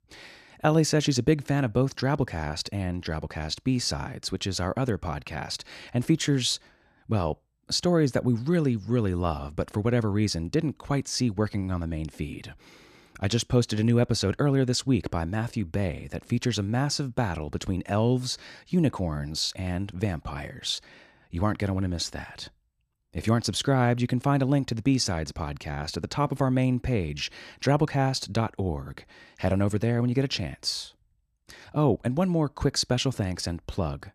Ellie says she's a big fan of both Drabblecast and Drabblecast B-sides, which is our other podcast and features, well, Stories that we really, really love, but for whatever reason didn't quite see working on the main feed. I just posted a new episode earlier this week by Matthew Bay that features a massive battle between elves, unicorns, and vampires. You aren't going to want to miss that. If you aren't subscribed, you can find a link to the B Sides podcast at the top of our main page, drabblecast.org. Head on over there when you get a chance. Oh, and one more quick special thanks and plug